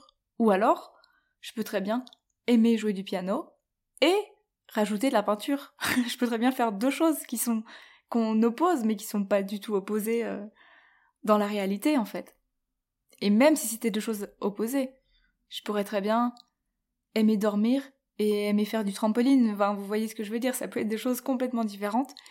Ou alors, je peux très bien aimer jouer du piano et rajouter de la peinture. je peux très bien faire deux choses qui sont qu'on oppose mais qui sont pas du tout opposées euh, dans la réalité en fait. Et même si c'était deux choses opposées, je pourrais très bien aimer dormir et aimer faire du trampoline. Enfin, vous voyez ce que je veux dire Ça peut être des choses complètement différentes